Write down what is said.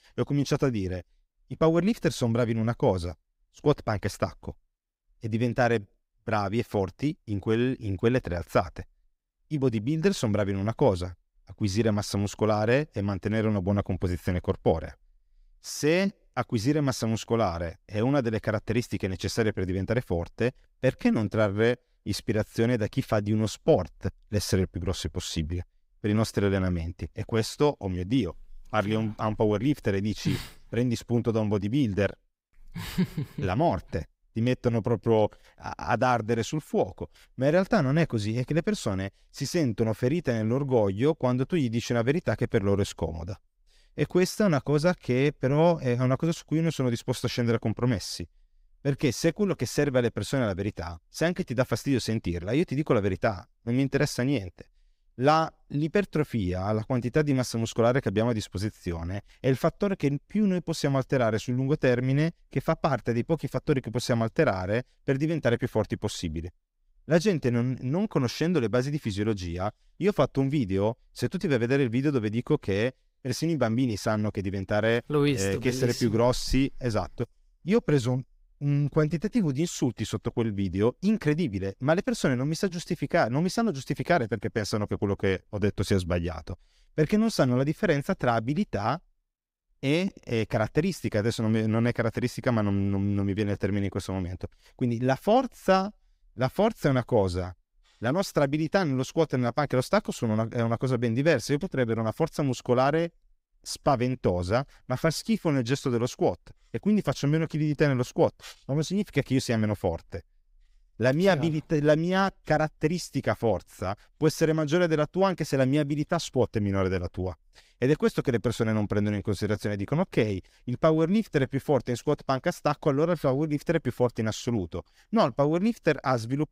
e ho cominciato a dire: i powerlifter sono bravi in una cosa, squat, punk e stacco, e diventare bravi e forti in, quel, in quelle tre alzate. I bodybuilder sono bravi in una cosa, acquisire massa muscolare e mantenere una buona composizione corporea. Se. Acquisire massa muscolare è una delle caratteristiche necessarie per diventare forte, perché non trarre ispirazione da chi fa di uno sport l'essere il più grosso possibile per i nostri allenamenti? E questo, oh mio Dio, parli a un powerlifter e dici prendi spunto da un bodybuilder, la morte, ti mettono proprio ad ardere sul fuoco, ma in realtà non è così, è che le persone si sentono ferite nell'orgoglio quando tu gli dici una verità che per loro è scomoda. E questa è una cosa che, però, è una cosa su cui io non sono disposto a scendere a compromessi. Perché se quello che serve alle persone è la verità, se anche ti dà fastidio sentirla, io ti dico la verità, non mi interessa niente. La, l'ipertrofia, la quantità di massa muscolare che abbiamo a disposizione, è il fattore che più noi possiamo alterare sul lungo termine, che fa parte dei pochi fattori che possiamo alterare per diventare più forti possibile. La gente, non, non conoscendo le basi di fisiologia, io ho fatto un video. Se tu ti vai a vedere il video dove dico che persino i bambini sanno che diventare Luisto, eh, che essere bellissimo. più grossi esatto io ho preso un, un quantitativo di insulti sotto quel video incredibile ma le persone non mi, sa giustificare, non mi sanno giustificare perché pensano che quello che ho detto sia sbagliato perché non sanno la differenza tra abilità e, e caratteristica adesso non, mi, non è caratteristica ma non, non, non mi viene il termine in questo momento quindi la forza la forza è una cosa la nostra abilità nello squat e nella panca e lo stacco sono una, è una cosa ben diversa. Io potrei avere una forza muscolare spaventosa, ma fa schifo nel gesto dello squat. E quindi faccio meno chili di te nello squat. Non significa che io sia meno forte. La mia, sì, no. abilita- la mia caratteristica forza può essere maggiore della tua anche se la mia abilità squat è minore della tua ed è questo che le persone non prendono in considerazione dicono ok il powerlifter è più forte in squat punk a stacco allora il powerlifter è più forte in assoluto no il powerlifter ha